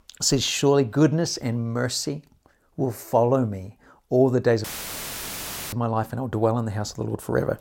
6 it says surely goodness and mercy will follow me all the days of my life and i'll dwell in the house of the lord forever